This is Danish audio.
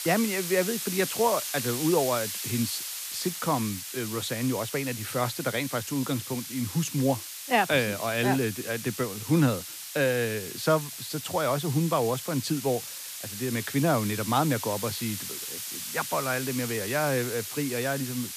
Ja, men jeg, jeg, ved ikke, fordi jeg tror, altså udover at hendes sitcom, øh, Rosanne jo også var en af de første, der rent faktisk tog udgangspunkt i en husmor. Ja, øh, og alle, ja. det, alt det, bøvl, hun havde, øh, så, så, tror jeg også, at hun var jo også for en tid, hvor altså det der med, kvinder er jo netop meget mere at op og sige, du ved, jeg boller alt det mere ved, og jeg er fri, og jeg er ligesom...